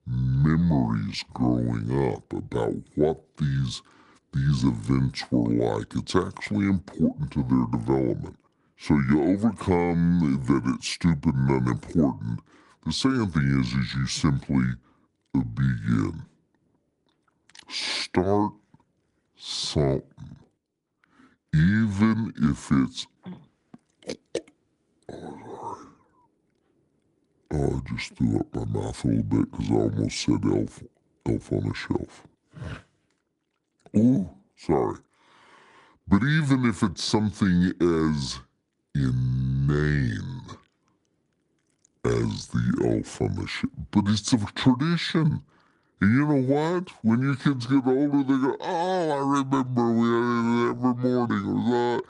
memories growing up about what these these events were like, it's actually important to their development. So you overcome that it's stupid and unimportant. The second thing is is you simply begin, start something, even if it's. Oh sorry, oh I just threw up my mouth a little bit because I almost said elf elf on a shelf. Oh, sorry. But even if it's something as inane as the elf on the ship, but it's a tradition. And you know what? When your kids get older, they go, Oh, I remember we had it every morning. It was a...